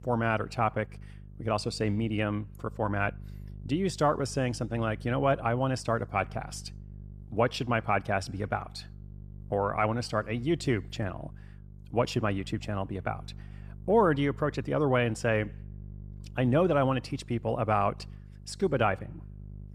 format or topic, we could also say medium for format. Do you start with saying something like, "You know what? I want to start a podcast. What should my podcast be about?" Or, "I want to start a YouTube channel. What should my YouTube channel be about?" Or do you approach it the other way and say, "I know that I want to teach people about scuba diving